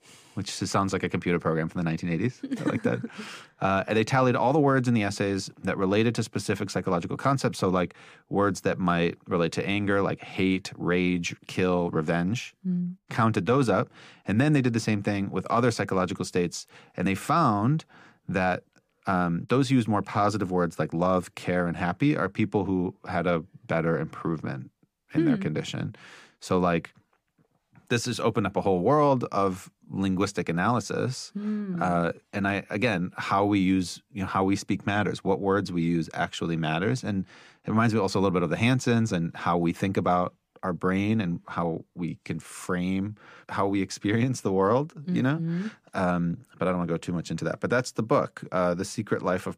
Which just sounds like a computer program from the 1980s. I like that. uh, and they tallied all the words in the essays that related to specific psychological concepts. So, like, words that might relate to anger, like hate, rage, kill, revenge. Mm. Counted those up. And then they did the same thing with other psychological states. And they found that um, those who used more positive words like love, care, and happy are people who had a better improvement in mm. their condition. So, like... This has opened up a whole world of linguistic analysis. Mm. Uh, and I again, how we use you know, how we speak matters, what words we use actually matters. And it reminds me also a little bit of the Hansons and how we think about our brain and how we can frame how we experience the world you mm-hmm. know um, but i don't want to go too much into that but that's the book uh, the secret life of